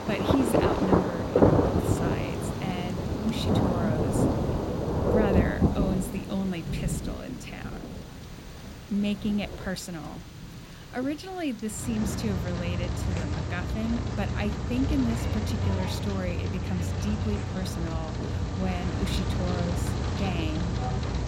but he's outnumbered on both sides. And Ushitoro's brother owns the only pistol in town. Making it personal. Originally, this seems to have related to the MacGuffin, but I think in this particular story, it becomes deeply personal when Ushitoro's gang.